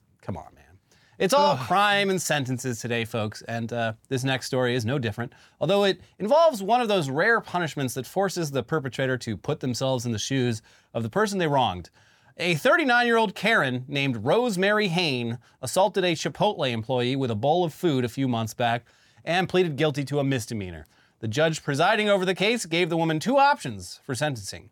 come on it's all Ugh. crime and sentences today, folks, and uh, this next story is no different, although it involves one of those rare punishments that forces the perpetrator to put themselves in the shoes of the person they wronged. A 39 year old Karen named Rosemary Hain assaulted a Chipotle employee with a bowl of food a few months back and pleaded guilty to a misdemeanor. The judge presiding over the case gave the woman two options for sentencing